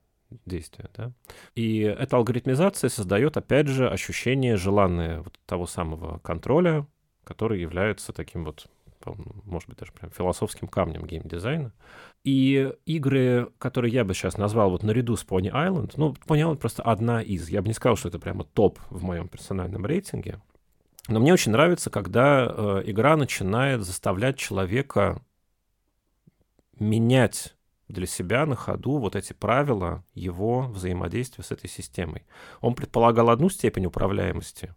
действия. Да? И эта алгоритмизация создает, опять же, ощущение желанное вот того самого контроля, который является таким вот, может быть, даже прям философским камнем геймдизайна. И игры, которые я бы сейчас назвал вот наряду с Pony Island, ну, Pony Island просто одна из. Я бы не сказал, что это прямо топ в моем персональном рейтинге, но мне очень нравится, когда игра начинает заставлять человека менять для себя на ходу вот эти правила его взаимодействия с этой системой. Он предполагал одну степень управляемости